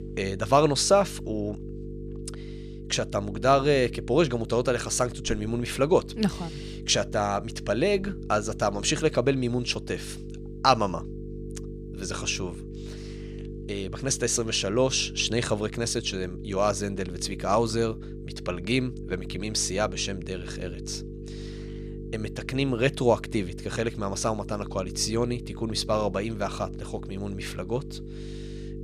דבר נוסף הוא, כשאתה מוגדר כפורש, גם מוטעות עליך סנקציות של מימון מפלגות. נכון. כשאתה מתפלג, אז אתה ממשיך לקבל מימון שוטף. אממה. וזה חשוב. בכנסת ה-23, שני חברי כנסת שהם יועז הנדל וצביקה האוזר, מתפלגים ומקימים סיעה בשם דרך ארץ. הם מתקנים רטרואקטיבית כחלק מהמשא ומתן הקואליציוני, תיקון מספר 41 לחוק מימון מפלגות,